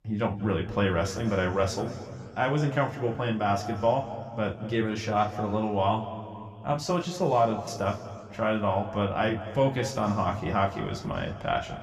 you don't really play wrestling but i wrestled i wasn't comfortable playing basketball but gave it a shot for a little while um, so it's just a lot of stuff tried it all but I focused on hockey hockey was my passion